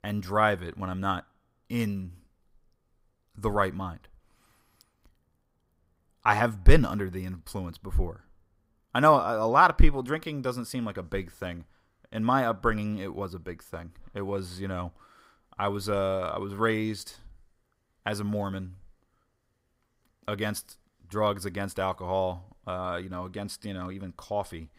and drive it when i'm not in the right mind i have been under the influence before i know a, a lot of people drinking doesn't seem like a big thing in my upbringing it was a big thing it was you know i was uh i was raised as a mormon against drugs against alcohol uh you know against you know even coffee